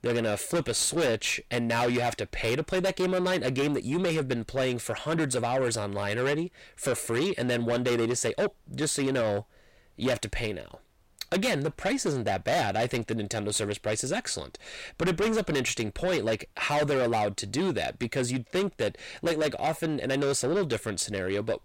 they're going to flip a switch and now you have to pay to play that game online a game that you may have been playing for hundreds of hours online already for free and then one day they just say oh just so you know you have to pay now Again, the price isn't that bad. I think the Nintendo service price is excellent, but it brings up an interesting point, like how they're allowed to do that. Because you'd think that, like, like often, and I know it's a little different scenario, but